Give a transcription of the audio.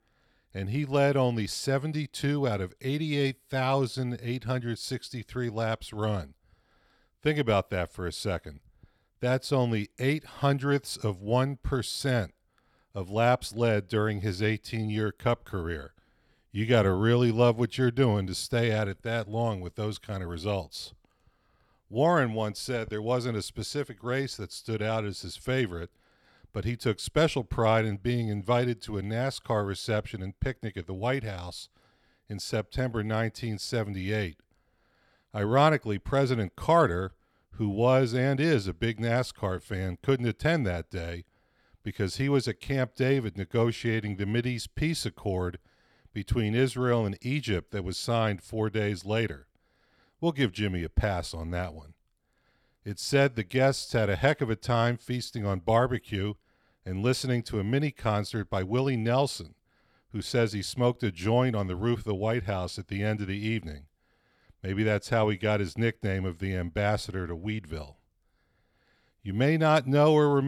and he led only 72 out of 88,863 laps run. Think about that for a second. That's only eight hundredths of one percent. Of laps led during his 18 year Cup career. You got to really love what you're doing to stay at it that long with those kind of results. Warren once said there wasn't a specific race that stood out as his favorite, but he took special pride in being invited to a NASCAR reception and picnic at the White House in September 1978. Ironically, President Carter, who was and is a big NASCAR fan, couldn't attend that day. Because he was at Camp David negotiating the Mideast Peace Accord between Israel and Egypt that was signed four days later. We'll give Jimmy a pass on that one. It said the guests had a heck of a time feasting on barbecue and listening to a mini concert by Willie Nelson, who says he smoked a joint on the roof of the White House at the end of the evening. Maybe that's how he got his nickname of the Ambassador to Weedville. You may not know or